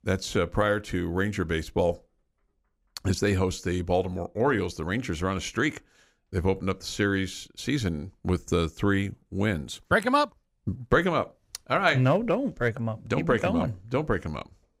that's uh, prior to ranger baseball as they host the baltimore orioles the rangers are on a streak they've opened up the series season with the three wins break them up break them up all right no don't break them up. up don't break them up don't break them up